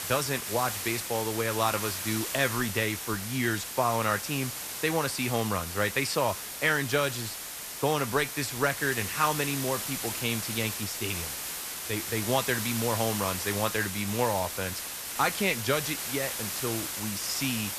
doesn't watch baseball the way a lot of us do every day for years following our team—they want to see home runs, right? They saw Aaron Judge is going to break this record, and how many more people came to Yankee Stadium? They—they they want there to be more home runs. They want there to be more offense. I can't judge it yet until we see